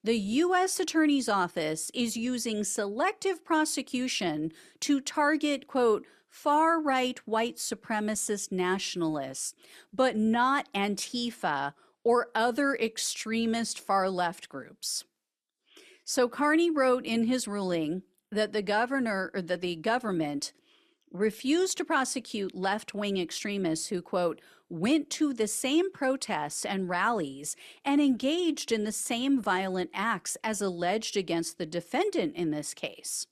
the u.s attorney's office is using selective prosecution to target quote far-right white supremacist nationalists but not antifa or other extremist far-left groups so carney wrote in his ruling that the governor or that the government Refused to prosecute left wing extremists who, quote, went to the same protests and rallies and engaged in the same violent acts as alleged against the defendant in this case.